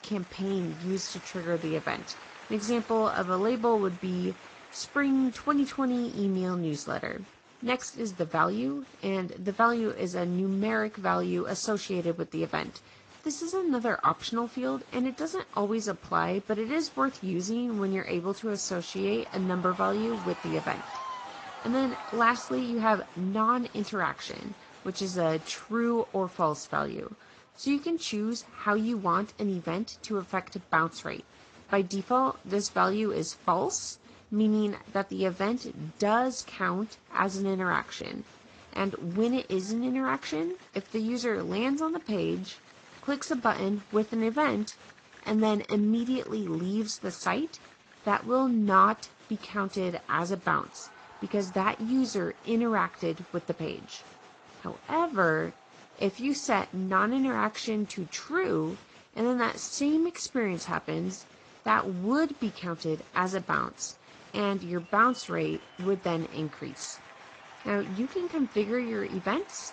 campaign used to trigger the event. An example of a label would be Spring 2020 email newsletter. Next is the value, and the value is a numeric value associated with the event. This is another optional field and it doesn't always apply, but it is worth using when you're able to associate a number value with the event. And then lastly, you have non interaction, which is a true or false value. So you can choose how you want an event to affect a bounce rate. By default, this value is false, meaning that the event does count as an interaction. And when it is an interaction, if the user lands on the page, clicks a button with an event, and then immediately leaves the site, that will not be counted as a bounce because that user interacted with the page. However, if you set non interaction to true and then that same experience happens, that would be counted as a bounce, and your bounce rate would then increase. Now, you can configure your events